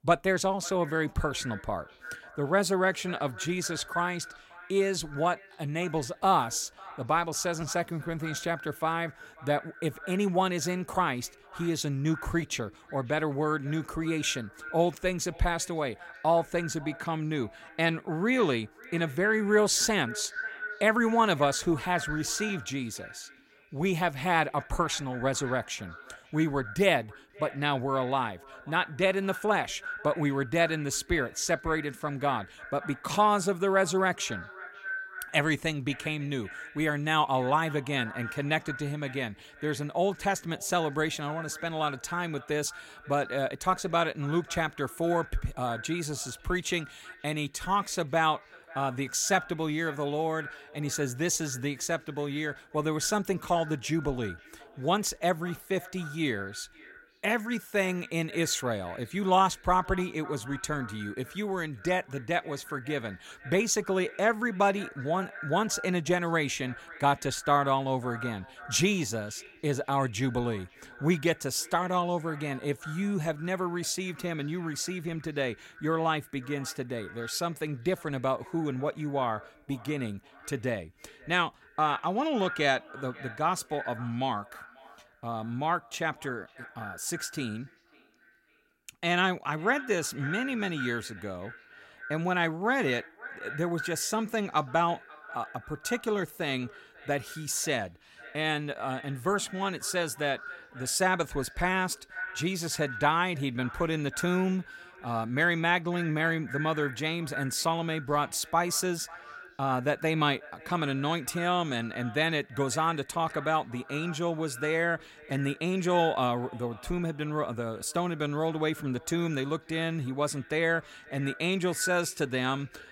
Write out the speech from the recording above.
but there's also a very personal part. The resurrection of Jesus Christ is what enables us. The Bible says in 2 Corinthians chapter 5 that if anyone is in Christ, he is a new creature or better word new creation. Old things have passed away, all things have become new. And really, in a very real sense, every one of us who has received Jesus we have had a personal resurrection. We were dead, but now we're alive. Not dead in the flesh, but we were dead in the spirit, separated from God. But because of the resurrection, everything became new. We are now alive again and connected to Him again. There's an Old Testament celebration. I don't want to spend a lot of time with this, but uh, it talks about it in Luke chapter 4. Uh, Jesus is preaching, and He talks about. Uh, the acceptable year of the Lord, and he says, This is the acceptable year. Well, there was something called the Jubilee. Once every 50 years, everything in Israel if you lost property it was returned to you if you were in debt the debt was forgiven basically everybody one once in a generation got to start all over again Jesus is our jubilee we get to start all over again if you have never received him and you receive him today your life begins today there's something different about who and what you are beginning today now uh, I want to look at the, the gospel of Mark. Uh, Mark chapter uh, 16. And I, I read this many, many years ago, and when I read it, there was just something about a, a particular thing that he said. And uh, in verse one, it says that the Sabbath was passed, Jesus had died. He'd been put in the tomb. Uh, Mary Magdalene, Mary, the mother of James, and Salome brought spices. Uh, that they might come and anoint him, and, and then it goes on to talk about the angel was there, and the angel, uh, the tomb had been, the stone had been rolled away from the tomb. They looked in, he wasn't there, and the angel says to them